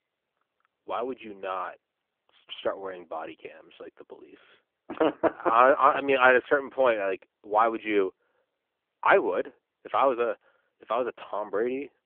why would you not start wearing body cams like the police? I I, I mean, at a certain point, like why would you? I would if I was a if I was a Tom Brady